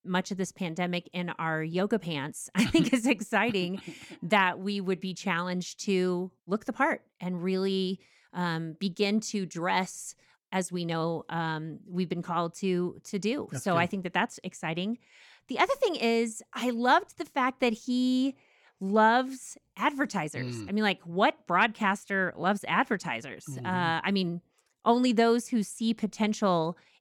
much of this pandemic in our yoga pants i think it's exciting that we would be challenged to look the part and really um, begin to dress as we know um, we've been called to to do that's so true. i think that that's exciting the other thing is i loved the fact that he loves advertisers mm. i mean like what broadcaster loves advertisers mm-hmm. uh, i mean only those who see potential